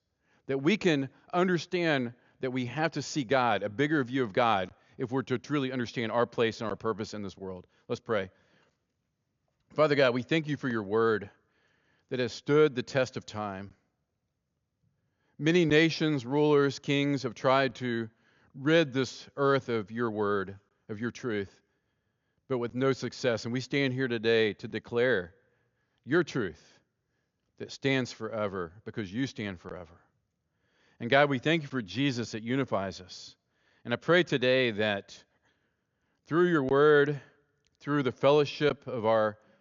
that we can understand that we have to see God, a bigger view of God, if we're to truly understand our place and our purpose in this world. Let's pray. Father God, we thank you for your word that has stood the test of time. Many nations, rulers, kings have tried to rid this earth of your word, of your truth, but with no success. And we stand here today to declare your truth that stands forever because you stand forever. And God, we thank you for Jesus that unifies us. And I pray today that through your word, through the fellowship of our